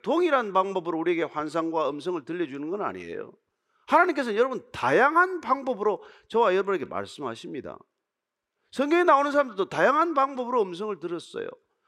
동일한 방법으로 우리에게 환상과 음성을 들려주는 건 아니에요. 하나님께서 여러분, 다양한 방법으로 저와 여러분에게 말씀하십니다. 성경에 나오는 사람들도 다양한 방법으로 음성을 들었어요.